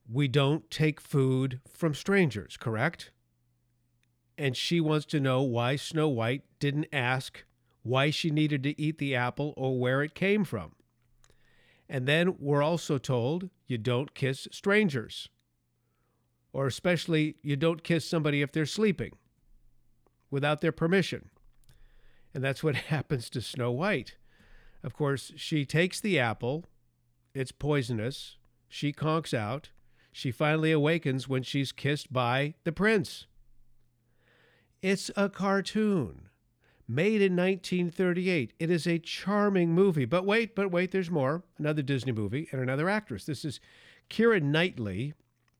We don't take food from strangers, correct? And she wants to know why Snow White didn't ask why she needed to eat the apple or where it came from. And then we're also told you don't kiss strangers, or especially you don't kiss somebody if they're sleeping without their permission. And that's what happens to Snow White. Of course, she takes the apple, it's poisonous, she conks out, she finally awakens when she's kissed by the prince. It's a cartoon made in 1938. It is a charming movie. But wait, but wait, there's more. Another Disney movie and another actress. This is Kieran Knightley,